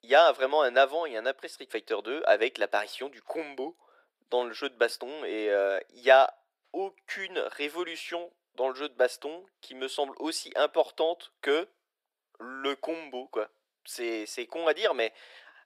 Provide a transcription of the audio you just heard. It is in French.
il y a vraiment un avant et un après Street Fighter 2 avec l'apparition du combo dans le jeu de baston et il euh, n'y a aucune révolution dans le jeu de baston qui me semble aussi importante que le combo quoi c'est, c'est con à dire, mais...